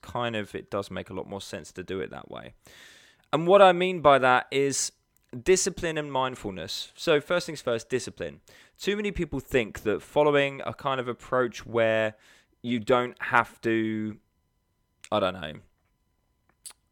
kind of, it does make a lot more sense to do it that way. And what I mean by that is, Discipline and mindfulness. So, first things first, discipline. Too many people think that following a kind of approach where you don't have to—I don't